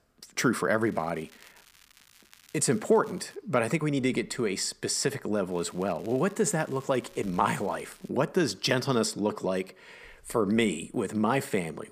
true for everybody. It's important, but I think we need to get to a specific level as well. Well, what does that look like in my life? What does gentleness look like for me with my family,